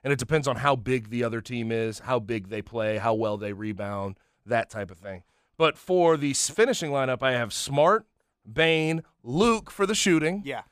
and it depends on how big the other team is how big they play how well they rebound that type of thing but for the finishing lineup i have smart bane luke for the shooting yeah